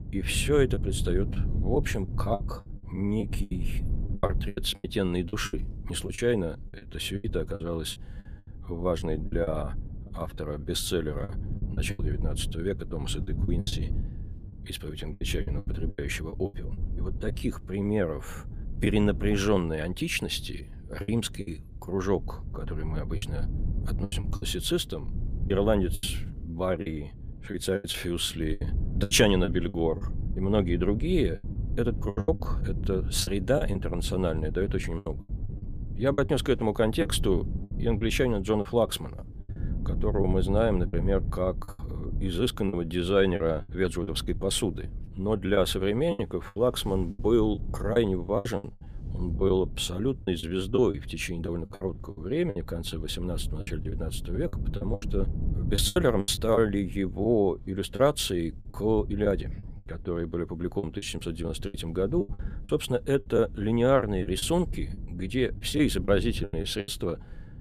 и все это предстает, в общем, как некий портрет сметенной души. Не случайно эта сюита оказалась важной для автора бестселлера начала XIX века Томаса де Куинси «Исповедь англичанина, употребляющего опиум». И вот таких примеров перенапряженной античности римский кружок, который мы обычно относим к классицистам, ирландец Барри, швейцарец Фьюсли, датчанин Бельгор и многие другие, этот кружок, эта среда интернациональная дает очень много. Я бы отнес к этому контексту и англичанина Джона Флаксмана, которого мы знаем, например, как изысканного дизайнера веджвудовской посуды. Но для современников Флаксман был крайне важен, он был абсолютной звездой в течение довольно короткого времени, в конце 18 начале 19 века, потому что бестселлером стали его иллюстрации к Илиаде, которые были опубликованы в 1793 году. Собственно, это линеарные рисунки, где все изобразительные средства